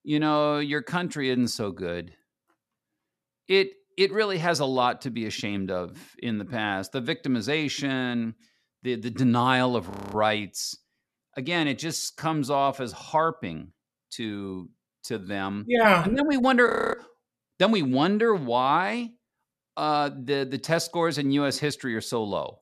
you know your country isn't so good. It it really has a lot to be ashamed of in the past. The victimization, the, the denial of rights. Again, it just comes off as harping to to them. Yeah, and then we wonder, then we wonder why uh, the the test scores in U.S. history are so low,